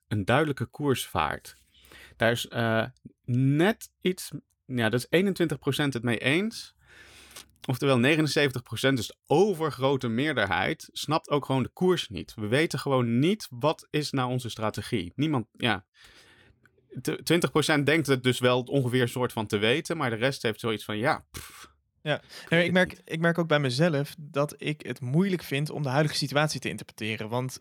een duidelijke koers vaart. Daar is uh, net iets. Ja, dat is 21% het mee eens. Oftewel 79%, dus de overgrote meerderheid, snapt ook gewoon de koers niet. We weten gewoon niet wat is nou onze strategie. Niemand. Ja. 20% denkt het dus wel ongeveer soort van te weten, maar de rest heeft zoiets van ja. Pff. Ja, nee, ik, merk, ik merk ook bij mezelf dat ik het moeilijk vind om de huidige situatie te interpreteren. Want